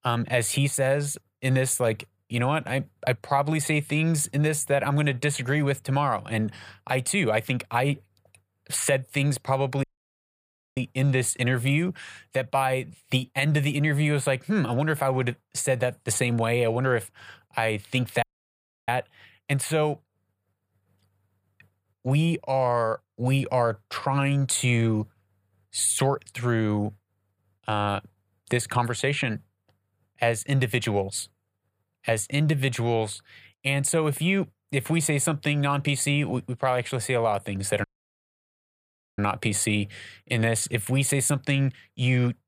um, as he says in this, like you know what I I probably say things in this that I'm going to disagree with tomorrow, and I too I think I said things probably in this interview that by the end of the interview I was like hmm I wonder if I would have said that the same way I wonder if I think that, and so. We are we are trying to sort through uh, this conversation as individuals, as individuals. And so, if you if we say something non PC, we, we probably actually see a lot of things that are not PC in this. If we say something you